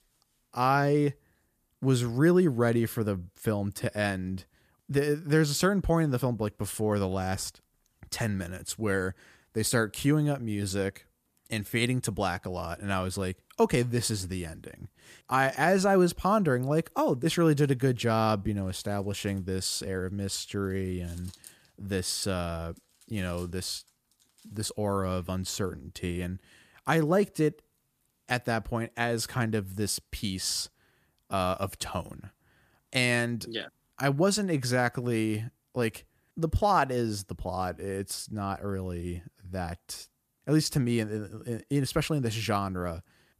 I was really ready for the film to end. There's a certain point in the film, like before the last ten minutes, where they start queuing up music and fading to black a lot, and I was like, "Okay, this is the ending." I as I was pondering, like, "Oh, this really did a good job, you know, establishing this era of mystery and this, uh, you know, this this aura of uncertainty," and I liked it. At that point, as kind of this piece uh, of tone. And yeah. I wasn't exactly like the plot is the plot. It's not really that, at least to me, especially in this genre,